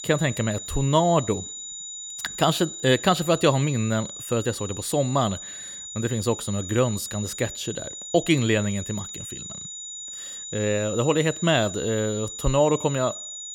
kan jag tänka mig är Tornado. Kanske, eh, kanske för att jag har minnen för att jag såg det på sommaren. Men det finns också några grönskande sketcher där. Och inledningen till Macken-filmen. Eh, det håller jag helt med. Eh, tornado kommer jag